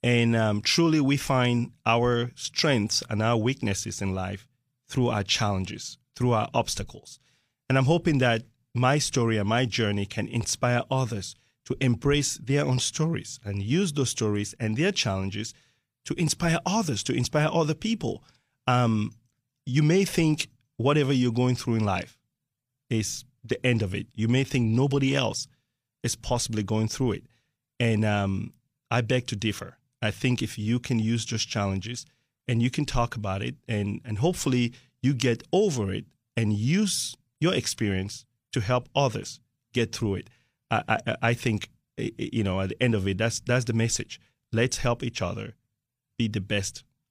and um, truly we find our strengths and our weaknesses in life through our challenges through our obstacles and i'm hoping that my story and my journey can inspire others to embrace their own stories and use those stories and their challenges to inspire others, to inspire other people. Um, you may think whatever you're going through in life is the end of it. You may think nobody else is possibly going through it. And um, I beg to differ. I think if you can use those challenges and you can talk about it and, and hopefully you get over it and use your experience to help others get through it. I I I think you know at the end of it that's that's the message. Let's help each other be the best